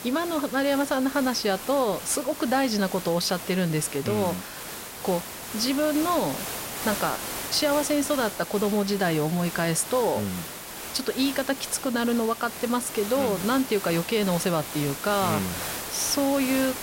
今の丸山さんの話やと、すごく大事なことをおっしゃってるんですけど、うん、こう、自分の、なんか、幸せに育った子供時代を思い返すと、うん、ちょっと言い方きつくなるの分かってますけど、うん、なんていうか余計なお世話っていうか、うんそういう